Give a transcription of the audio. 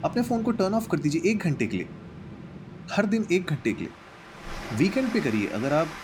अपने फोन को turn off कर दीजिए एक घंटे के लिए हर दिन एक घंटे के लिए वीकेंड पे करिए अगर आप